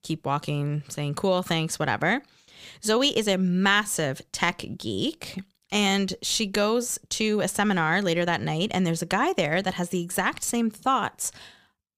keep walking, saying cool, thanks, whatever zoe is a massive tech geek and she goes to a seminar later that night and there's a guy there that has the exact same thoughts